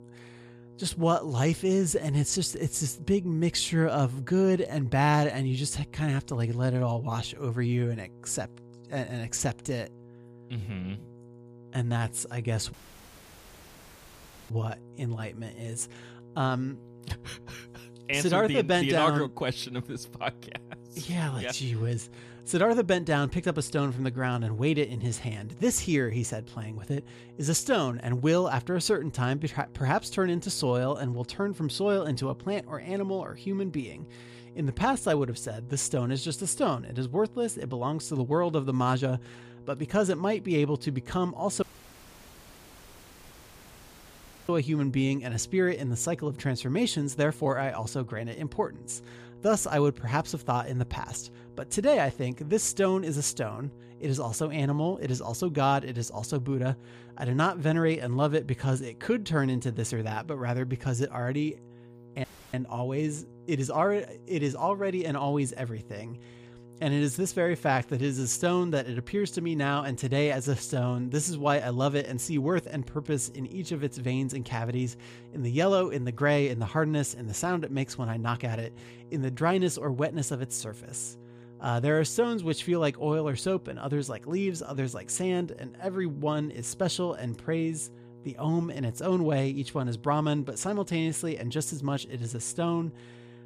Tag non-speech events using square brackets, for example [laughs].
just what life is and it's just it's this big mixture of good and bad and you just kind of have to like let it all wash over you and accept and, and accept it mm-hmm. and that's i guess what enlightenment is um [laughs] answer the, the, the inaugural down. question of this podcast yeah like yeah. gee whiz Siddhartha bent down picked up a stone from the ground and weighed it in his hand this here he said playing with it is a stone and will after a certain time betra- perhaps turn into soil and will turn from soil into a plant or animal or human being in the past I would have said the stone is just a stone it is worthless it belongs to the world of the Maja but because it might be able to become also a human being and a spirit in the cycle of transformations therefore I also grant it importance thus i would perhaps have thought in the past but today i think this stone is a stone it is also animal it is also god it is also buddha i do not venerate and love it because it could turn into this or that but rather because it already and always it is already it is already and always everything and it is this very fact that it is a stone that it appears to me now and today as a stone this is why i love it and see worth and purpose in each of its veins and cavities in the yellow in the gray in the hardness in the sound it makes when i knock at it in the dryness or wetness of its surface uh, there are stones which feel like oil or soap and others like leaves others like sand and every one is special and praise the om in its own way each one is brahman but simultaneously and just as much it is a stone.